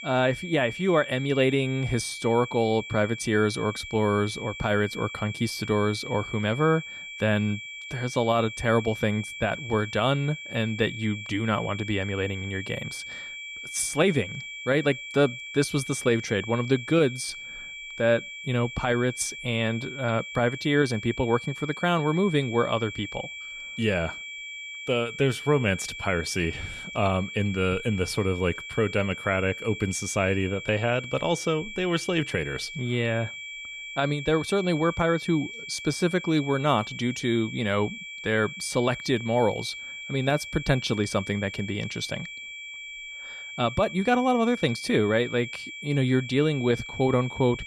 if yeah, if you are emulating historical privateers or explorers or pirates or conquistadors or whomever, then there's a lot of terrible things that were done and that you do not want to be emulating in your games. Slaving right like the this was the slave trade one of the goods that you know pirates and uh privateers and people working for the crown were moving were other people yeah the there's romance to piracy um in the in the sort of like pro-democratic open society that they had but also they were slave traders yeah i mean there certainly were pirates who specifically were not due to you know their selected morals i mean that's potentially something that can be interesting uh, but you've got a lot of other things too right like you know you're dealing with quote unquote